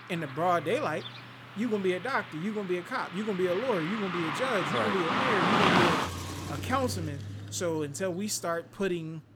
in the broad daylight, you're gonna be a doctor, you're gonna be a cop, you're gonna be a lawyer, you're gonna be a judge, you're right. gonna be a mayor, you're gonna be a, a councilman. So until we start putting